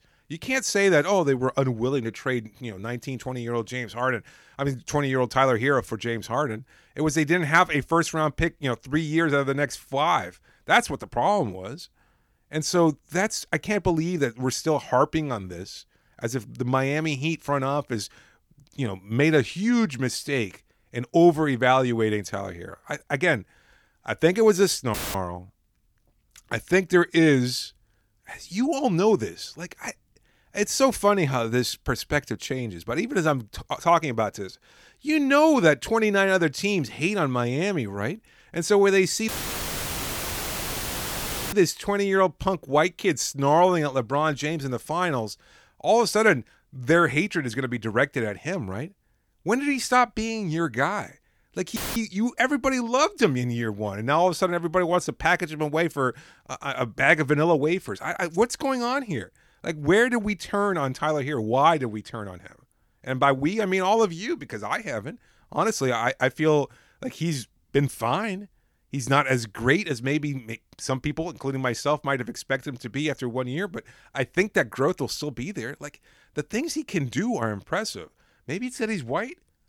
You can't say that, oh, they were unwilling to trade, you know, 19, 20-year-old James Harden. I mean 20-year-old Tyler Hero for James Harden. It was they didn't have a first round pick, you know, three years out of the next five. That's what the problem was. And so that's, I can't believe that we're still harping on this as if the Miami Heat front office, you know, made a huge mistake in over evaluating Tyler here. I, again, I think it was a snarl. I think there is, as you all know this. Like, I, it's so funny how this perspective changes. But even as I'm t- talking about this, you know that 29 other teams hate on Miami, right? and so when they see this 20-year-old punk white kid snarling at lebron james in the finals, all of a sudden their hatred is going to be directed at him. right? when did he stop being your guy? like he, you, everybody loved him in year one. and now all of a sudden everybody wants to package him away for a, a bag of vanilla wafers. I, I, what's going on here? like where do we turn on tyler here? why do we turn on him? and by we, i mean all of you, because i haven't. honestly, i, I feel like he's been fine. He's not as great as maybe some people, including myself, might have expected him to be after one year, but I think that growth will still be there. Like the things he can do are impressive. Maybe it's said he's white.